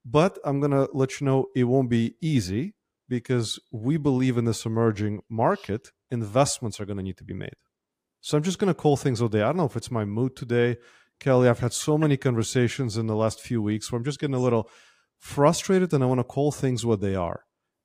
But I'm gonna let you know it won't be easy because we believe in this emerging market, investments are gonna need to be made. So I'm just gonna call things what they are. I don't know if it's my mood today, Kelly. I've had so many conversations in the last few weeks where I'm just getting a little frustrated and I want to call things what they are.